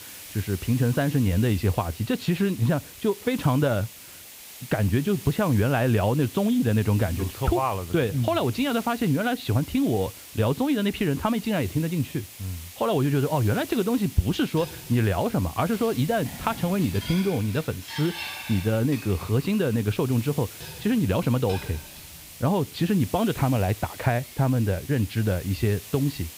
，就是平成三十年的一些话题。这其实你像就非常的。感觉就不像原来聊那综艺的那种感觉，对。后来我惊讶的发现，原来喜欢听我聊综艺的那批人，他们竟然也听得进去。嗯，后来我就觉得，哦，原来这个东西不是说你聊什么，而是说一旦他成为你的听众、你的粉丝、你的那个核心的那个受众之后，其实你聊什么都 OK。然后其实你帮着他们来打开他们的认知的一些东西